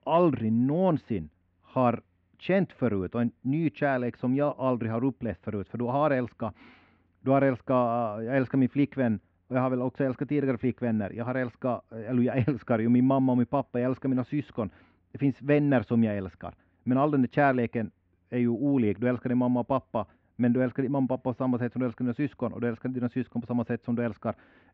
aldrig någonsin har känt förut. Och en ny kärlek som jag aldrig har upplevt förut. För du har älskat. Du har älskat. Jag älskar min flickvän. och Jag har väl också älskat tidigare flickvänner. Jag har älskat. Eller jag älskar ju min mamma och min pappa. Jag älskar mina syskon. Det finns vänner som jag älskar. Men all den där kärleken är ju olik. Du älskar din mamma och pappa. Men du älskar din mamma och pappa på samma sätt som du älskar din syskon. Och du älskar din dina syskon på samma sätt som du älskar uh,